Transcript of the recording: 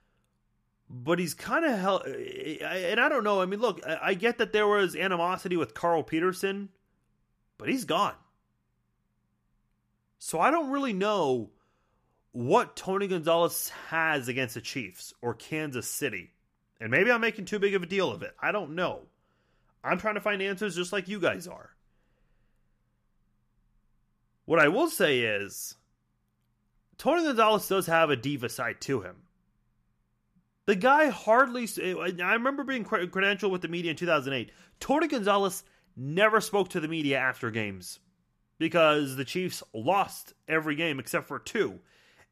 but he's kind of hell. And I don't know. I mean, look, I get that there was animosity with Carl Peterson, but he's gone. So I don't really know what Tony Gonzalez has against the Chiefs or Kansas City. And maybe I'm making too big of a deal of it. I don't know. I'm trying to find answers just like you guys are. What I will say is Tony Gonzalez does have a diva side to him the guy hardly i remember being credentialed with the media in 2008 tony gonzalez never spoke to the media after games because the chiefs lost every game except for two